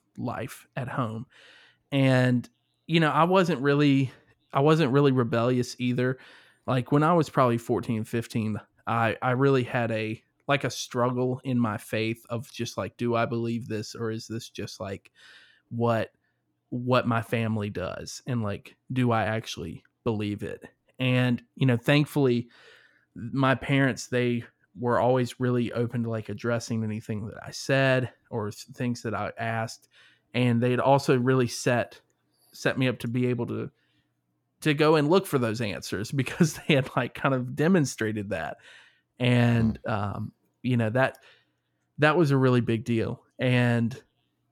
life at home. And, you know, I wasn't really, I wasn't really rebellious either. Like when I was probably 14, 15, I, I really had a like a struggle in my faith of just like do I believe this or is this just like what what my family does and like do I actually believe it and you know thankfully my parents they were always really open to like addressing anything that I said or things that I asked and they'd also really set set me up to be able to to go and look for those answers because they had like kind of demonstrated that and um you know that that was a really big deal and